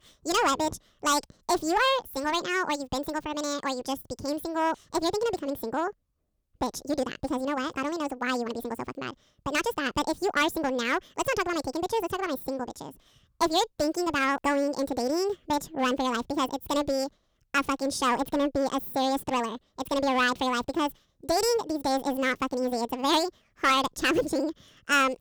you know what, bitch? Like, if you are single right now, or you've been single for a minute, or you just became single, if you're thinking of becoming single, Bitch, you do that because you know what? God only knows why you want to be single so fucking bad. But not just that, but if you are single now, let's not talk about my taken bitches. Let's talk about my single bitches. If you're thinking about going into dating, bitch, run for your life because it's going to be a fucking show. It's going to be a serious thriller. It's going to be a ride for your life because dating these days is not fucking easy. It's a very. Hard, challenging, um,